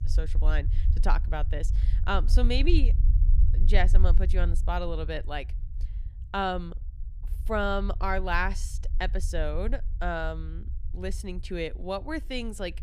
social blind to talk about this. Um, so maybe Jess, I'm gonna put you on the spot a little bit, like, um, from our last episode, um listening to it what were things like